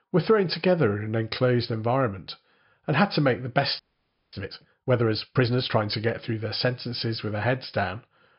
were thrown together in an enclosed environment and had to make the best of it, whether as prisoners trying to get through their sentences with their heads down